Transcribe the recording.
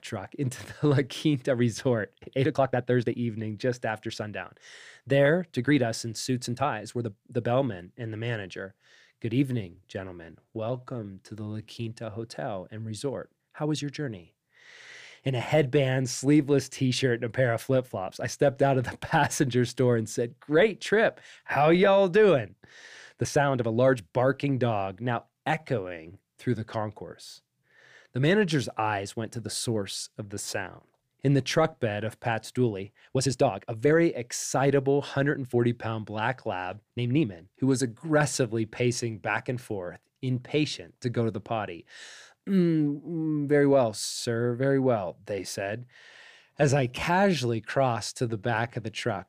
truck into the La Quinta Resort at eight o'clock that Thursday evening, just after sundown. There to greet us in suits and ties were the, the bellman and the manager. Good evening, gentlemen. Welcome to the La Quinta Hotel and Resort. How was your journey? In a headband, sleeveless t shirt, and a pair of flip flops, I stepped out of the passenger store and said, Great trip, how y'all doing? The sound of a large barking dog now echoing through the concourse. The manager's eyes went to the source of the sound. In the truck bed of Pat's Dooley was his dog, a very excitable 140 pound black lab named Neiman, who was aggressively pacing back and forth, impatient to go to the potty. Mm, "very well, sir, very well," they said. as i casually crossed to the back of the truck